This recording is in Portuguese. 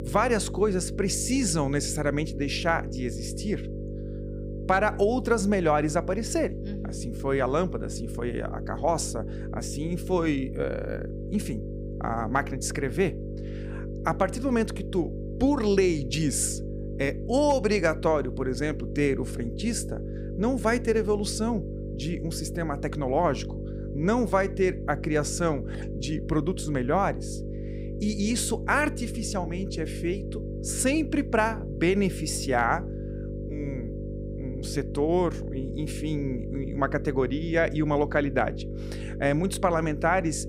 várias coisas precisam necessariamente deixar de existir para outras melhores aparecerem. Uhum. Assim foi a lâmpada, assim foi a carroça, assim foi, uh, enfim, a máquina de escrever. A partir do momento que tu, por lei, diz. É obrigatório, por exemplo, ter o frentista. Não vai ter evolução de um sistema tecnológico. Não vai ter a criação de produtos melhores. E isso artificialmente é feito sempre para beneficiar um, um setor, enfim, uma categoria e uma localidade. É, muitos parlamentares